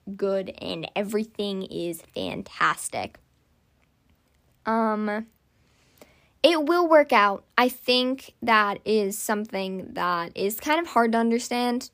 good and everything is fantastic um it will work out i think that is something that is kind of hard to understand